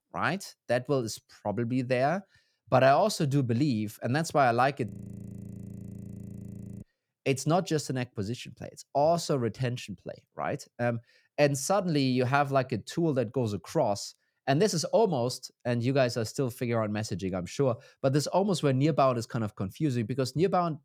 right that will is probably there but I also do believe and that's why I like it it's not just an acquisition play it's also retention play right um and suddenly you have like a tool that goes across. And this is almost, and you guys are still figuring out messaging, I'm sure, but this almost where nearbound is kind of confusing because nearbound